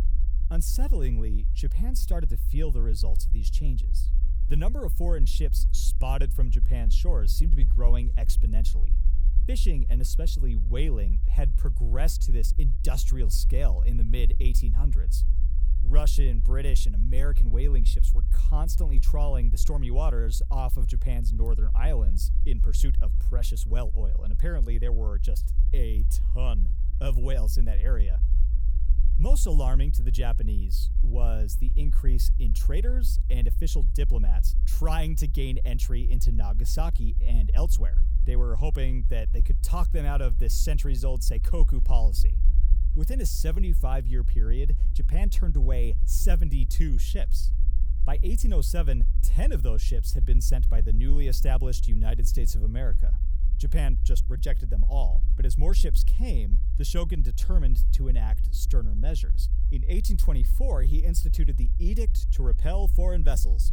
Unsettlingly, Japan started to feel the results of these changes. The number of foreign ships spotted from Japan's shores seemed to be growing exponentially. Fishing, and especially whaling, had progressed to this industrial scale in the mid 1800s. Russian, British, and American whaling ships were constantly trawling the stormy waters off of Japan's northern islands in pursuit of precious whale well oil, and apparently there were just a ton of whales in that area. Most alarming to the Japanese was the increase in traders and official diplomats trying to gain entry into Nagasaki and elsewhere. They were hoping that they could talk them out of this centuries old Seikoku policy. Within a 75 year period, Japan turned away 72 ships. By 1807, 10 of those ships had been sent by the newly established United States of America. Japan just rejected them all. But as more ships came, the Shogun determined to enact sterner measures. In 1824, he instituted the Edict to Repel Foreign Vessels,